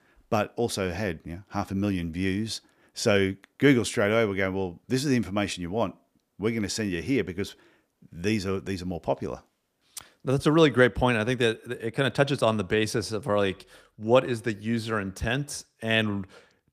but also had you know, half a million views. So Google straight away were going, well, this is the information you want. We're going to send you here because these are these are more popular. That's a really great point. I think that it kind of touches on the basis of like what is the user intent, and